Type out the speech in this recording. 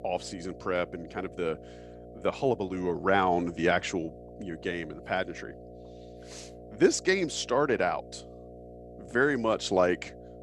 offseason prep and kind of the the hullabaloo around the actual you know, game and the pageantry. This game started out very much like